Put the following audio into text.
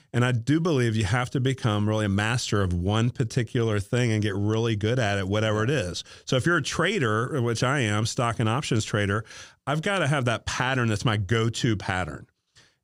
and I do believe you have to become really a master of one particular thing and get really good at it, whatever yeah. it is. so if you 're a trader, which I am stock and options trader i 've got to have that pattern that 's my go to pattern.